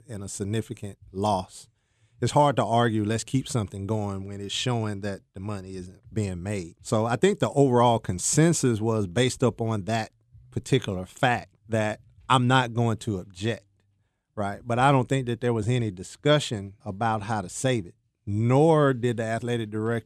in a significant loss it's hard to argue let's keep something going when it's showing that the money isn't being made so i think the overall consensus was based up on that particular fact that i'm not going to object Right. But I don't think that there was any discussion about how to save it. Nor did the athletic